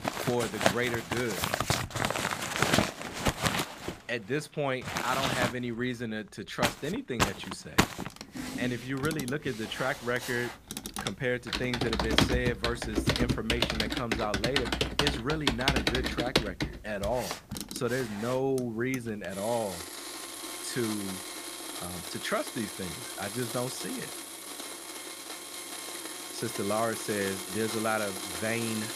for the greater good, at this point, I don't have any reason to, to trust anything that you say. And if you really look at the track record compared to things that have been said versus information that comes out later, it's really not a good track record at all. So there's no reason at all to um to trust these things i just don't see it sister laura says there's a lot of vain